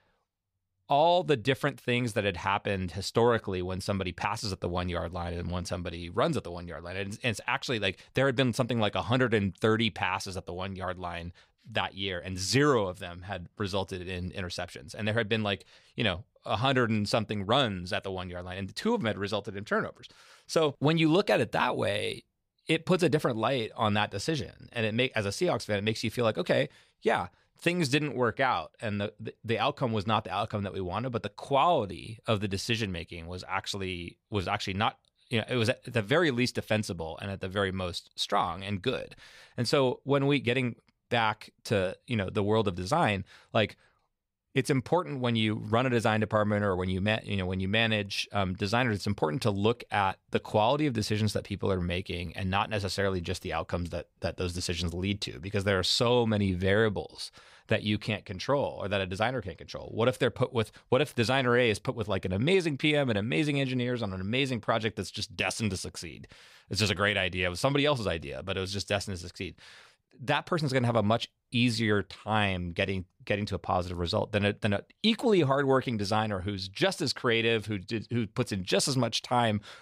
All the different things that had happened historically when somebody passes at the one yard line and when somebody runs at the one yard line. And it's actually like there had been something like 130 passes at the one yard line that year, and zero of them had resulted in interceptions. And there had been like, you know, 100 and something runs at the one yard line, and two of them had resulted in turnovers. So when you look at it that way, it puts a different light on that decision, and it make as a Seahawks fan, it makes you feel like, okay, yeah, things didn't work out, and the the outcome was not the outcome that we wanted, but the quality of the decision making was actually was actually not, you know, it was at the very least defensible and at the very most strong and good, and so when we getting back to you know the world of design, like. It's important when you run a design department or when you man, you know when you manage um, designers. It's important to look at the quality of decisions that people are making, and not necessarily just the outcomes that that those decisions lead to, because there are so many variables that you can't control or that a designer can't control. What if they're put with? What if designer A is put with like an amazing PM and amazing engineers on an amazing project that's just destined to succeed? It's just a great idea. It was somebody else's idea, but it was just destined to succeed. That person is going to have a much easier time getting getting to a positive result than a, than an equally hardworking designer who's just as creative, who did, who puts in just as much time,